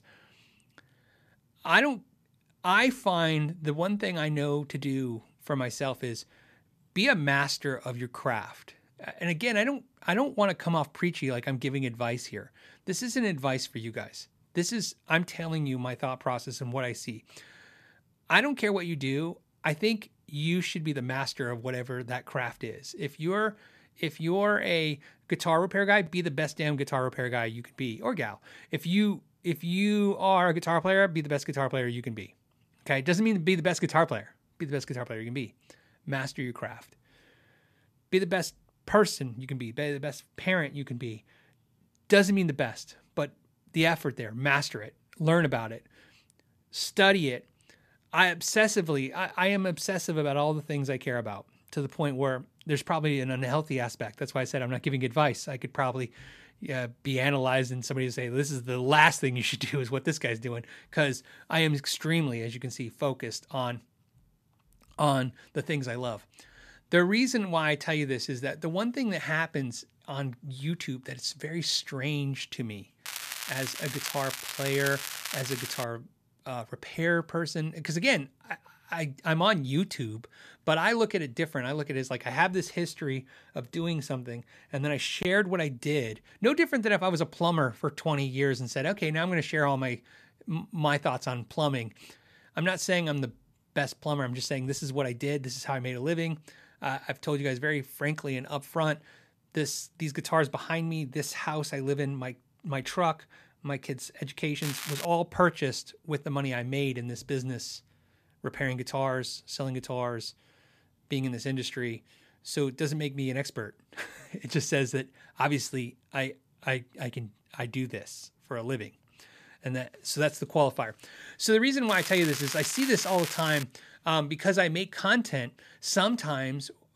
I don't. I find the one thing I know to do for myself is be a master of your craft. And again, I don't. I don't want to come off preachy like I'm giving advice here. This isn't advice for you guys. This is. I'm telling you my thought process and what I see. I don't care what you do. I think you should be the master of whatever that craft is. If you're if you're a guitar repair guy, be the best damn guitar repair guy you could be or gal. If you if you are a guitar player, be the best guitar player you can be. Okay? Doesn't mean to be the best guitar player. Be the best guitar player you can be. Master your craft. Be the best person you can be. Be the best parent you can be. Doesn't mean the best, but the effort there, master it, learn about it, study it i obsessively I, I am obsessive about all the things i care about to the point where there's probably an unhealthy aspect that's why i said i'm not giving advice i could probably uh, be analyzed and somebody to say this is the last thing you should do is what this guy's doing because i am extremely as you can see focused on on the things i love the reason why i tell you this is that the one thing that happens on youtube that is very strange to me as a guitar player as a guitar uh, repair person because again I, I i'm on youtube but i look at it different i look at it as like i have this history of doing something and then i shared what i did no different than if i was a plumber for 20 years and said okay now i'm going to share all my my thoughts on plumbing i'm not saying i'm the best plumber i'm just saying this is what i did this is how i made a living uh, i've told you guys very frankly and up front this these guitars behind me this house i live in my my truck my kids' educations was all purchased with the money I made in this business, repairing guitars, selling guitars, being in this industry. So it doesn't make me an expert. it just says that obviously I, I, I, can, I do this for a living. And that, so that's the qualifier. So the reason why I tell you this is I see this all the time um, because I make content. Sometimes